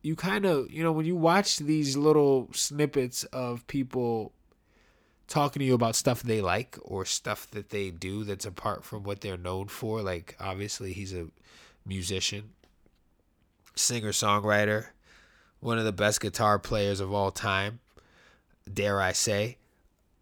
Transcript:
you kind of, you know, when you watch these little snippets of people talking to you about stuff they like or stuff that they do that's apart from what they're known for, like obviously he's a musician, singer songwriter, one of the best guitar players of all time, dare I say.